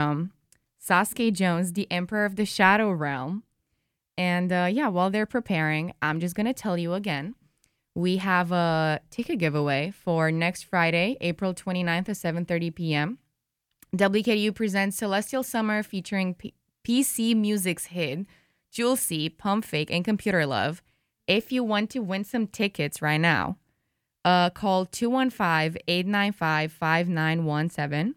Sasuke jones the emperor of the shadow realm and uh, yeah while they're preparing i'm just gonna tell you again we have a ticket giveaway for next friday april 29th at 7.30 p.m wku presents celestial summer featuring P- pc music's hide jewel c pump fake and computer love if you want to win some tickets right now uh, call 215-895-5917